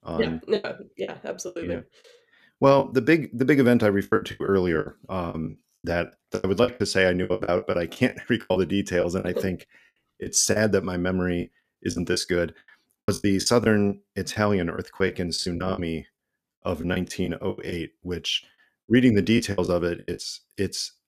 On, yeah, no, yeah, absolutely. You know. Well, the big the big event I referred to earlier um, that that I would like to say I knew about but I can't recall the details. And I think it's sad that my memory isn't this good. Was the Southern Italian earthquake and tsunami of nineteen oh eight? Which, reading the details of it, it's it's.